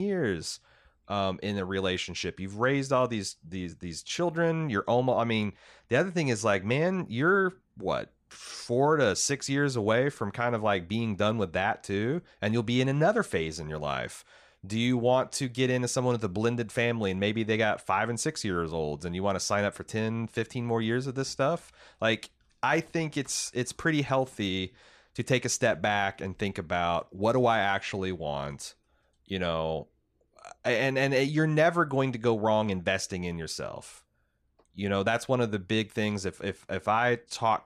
um, in a relationship you've raised all these these these children you're almost i mean the other thing is like man you're what four to six years away from kind of like being done with that too and you'll be in another phase in your life do you want to get into someone with a blended family and maybe they got five and six years olds and you want to sign up for 10 15 more years of this stuff like i think it's it's pretty healthy to take a step back and think about what do I actually want? You know, and and you're never going to go wrong investing in yourself. You know, that's one of the big things if if if I talk